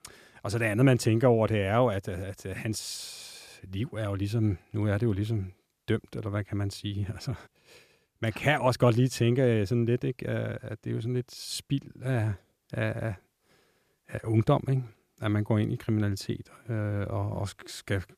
og så det andet, man tænker over, det er jo, at, at, at hans liv er jo ligesom, nu er det jo ligesom dømt, eller hvad kan man sige? Altså, man kan også godt lige tænke sådan lidt, ikke, at det er jo sådan lidt spild af, af, af ungdom, ikke? at man går ind i kriminalitet øh, og, og skal...